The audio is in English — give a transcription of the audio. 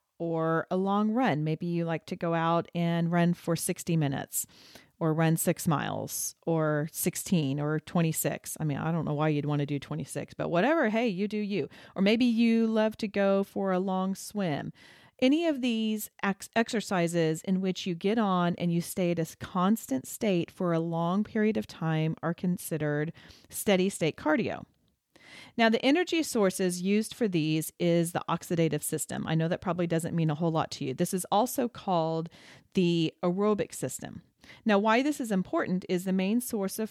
or a long run. Maybe you like to go out and run for 60 minutes. Or run six miles, or 16, or 26. I mean, I don't know why you'd wanna do 26, but whatever, hey, you do you. Or maybe you love to go for a long swim. Any of these ex- exercises in which you get on and you stay at a constant state for a long period of time are considered steady state cardio. Now, the energy sources used for these is the oxidative system. I know that probably doesn't mean a whole lot to you. This is also called the aerobic system. Now why this is important is the main source of